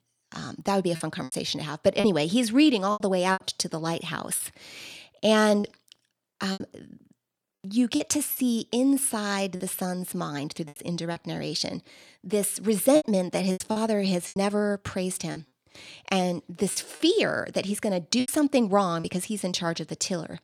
Um, that would be a fun conversation to have. But anyway, he's reading all the way out to the lighthouse. And um, you get to see inside the son's mind through this indirect narration this resentment that his father has never praised him and this fear that he's going to do something wrong because he's in charge of the tiller